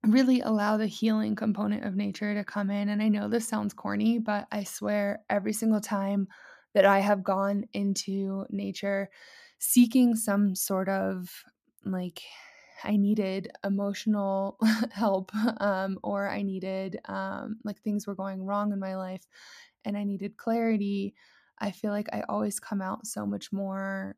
Really allow the healing component of nature to come in, and I know this sounds corny, but I swear every single time that I have gone into nature seeking some sort of like I needed emotional help, um, or I needed, um, like things were going wrong in my life and I needed clarity, I feel like I always come out so much more